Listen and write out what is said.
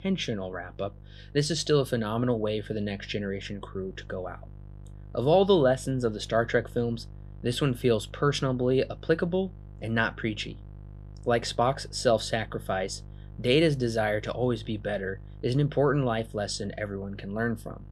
wrap up, this is still a phenomenal way for the Next Generation crew to go out. Of all the lessons of the Star Trek films, this one feels personally applicable and not preachy. Like Spock's self sacrifice, Data's desire to always be better is an important life lesson everyone can learn from.